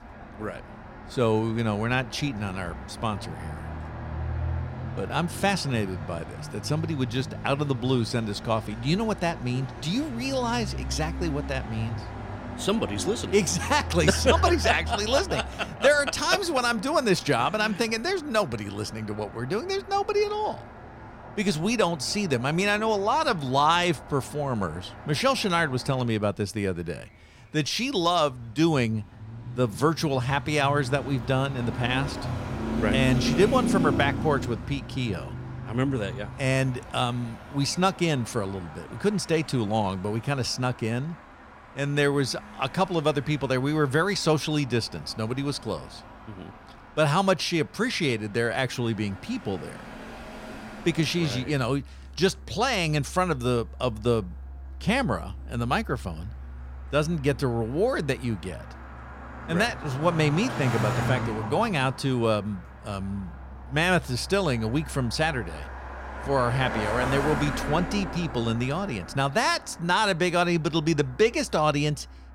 Right. So, you know, we're not cheating on our sponsor here. But I'm fascinated by this that somebody would just out of the blue send us coffee. Do you know what that means? Do you realize exactly what that means? Somebody's listening. Exactly. Somebody's actually listening. There are times when I'm doing this job and I'm thinking, there's nobody listening to what we're doing, there's nobody at all. Because we don't see them. I mean, I know a lot of live performers. Michelle Shenard was telling me about this the other day that she loved doing the virtual happy hours that we've done in the past. right And she did one from her back porch with Pete Kehoe. I remember that yeah. And um, we snuck in for a little bit. We couldn't stay too long, but we kind of snuck in and there was a couple of other people there. We were very socially distanced. nobody was close. Mm-hmm. But how much she appreciated there actually being people there. Because she's right. you know just playing in front of the of the camera and the microphone doesn't get the reward that you get, and right. that was what made me think about the fact that we're going out to um, um, Mammoth Distilling a week from Saturday for our happy hour, and there will be twenty people in the audience. Now that's not a big audience, but it'll be the biggest audience